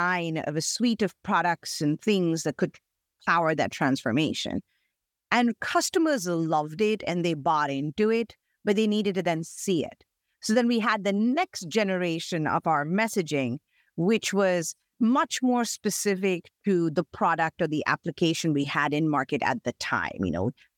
of a suite of products and things that could power that transformation. And customers loved it and they bought into it, but they needed to then see it. So then we had the next generation of our messaging, which was. Much more specific to the product or the application we had in market at the time. You know,